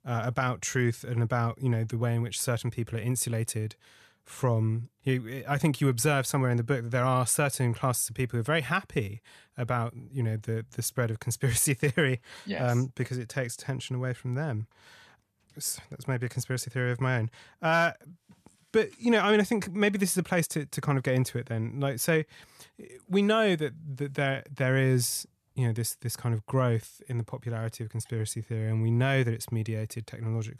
uh, about truth and about, you know, the way in which certain people are insulated from you I think you observe somewhere in the book that there are certain classes of people who are very happy about you know the the spread of conspiracy theory yes. um because it takes attention away from them so that's maybe a conspiracy theory of my own uh, but you know I mean I think maybe this is a place to to kind of get into it then like so we know that, that there there is you know this this kind of growth in the popularity of conspiracy theory and we know that it's mediated